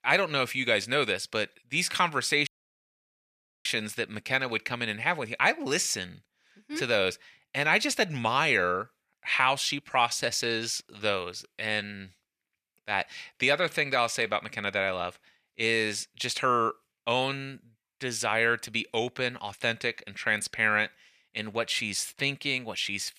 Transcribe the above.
I don't know if you guys know this, but these conversations that McKenna would come in and have with you, I listen mm-hmm. to those and I just admire how she processes those and that The other thing that I'll say about McKenna that I love is just her own desire to be open, authentic, and transparent. In what she's thinking, what she's